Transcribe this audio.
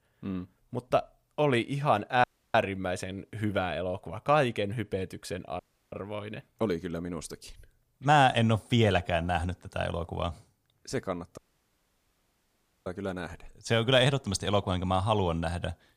Mm. Mutta oli ihan äärimmäisen hyvä elokuva, kaiken hypetyksen arvoinen. Oli kyllä minustakin. Mä en ole vieläkään nähnyt tätä elokuvaa. Se kannattaa kyllä nähdä. Se on kyllä ehdottomasti elokuva, jonka mä haluan nähdä.